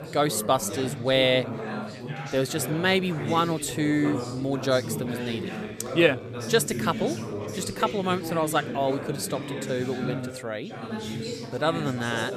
Ghostbusters where there was just maybe one or two more jokes than was needed yeah just a couple just a couple of moments that i was like oh we could have stopped at two but we mm. went to three but other than that